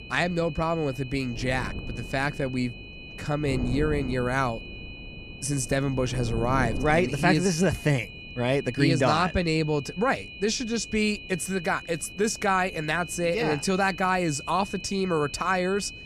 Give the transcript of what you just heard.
I have no problem with it being Jack, but the fact that we've come in year in, year out since Devin Bush has arrived. Right? The fact is... that this is a thing. Right, the green dot. He has dot. not been able to. Right, this should just be. It's the guy. It's this guy, and that's it. Yeah. And until that guy is off the team or retires,